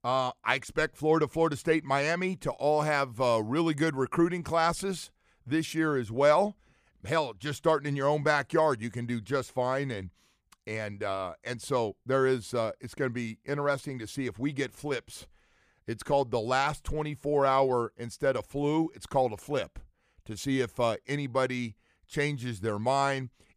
Uh, I expect Florida, Florida State, Miami to all have uh, really good recruiting classes this year as well. Hell, just starting in your own backyard, you can do just fine and and uh, and so there is uh, it's gonna be interesting to see if we get flips. It's called the last 24 hour instead of flu. It's called a flip to see if uh, anybody changes their mind.